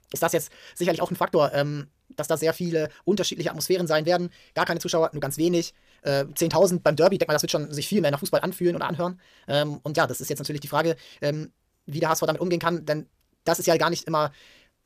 ist das jetzt sicherlich auch ein Faktor ähm, dass da sehr viele unterschiedliche Atmosphären sein werden gar keine Zuschauer nur ganz wenig äh, 10.000 beim Derby ich denk mal das wird schon sich viel mehr nach Fußball anfühlen und anhören ähm, und ja das ist jetzt natürlich die Frage ähm, wie der HSV damit umgehen kann denn das ist ja gar nicht immer